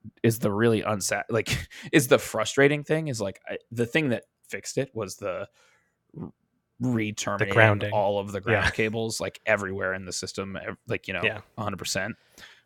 is the really unsat, like, is the frustrating thing, is like I, the thing that fixed it was the reterminating all of the ground yeah. cables, like everywhere in the system, like you know, one hundred percent.